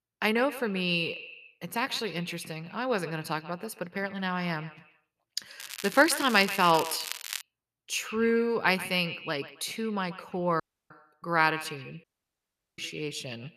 I know for me, it's actually interesting. I wasn't going to talk about this, but apparently now I am. The first time I felt true, I think, like to my core gratitude appreciation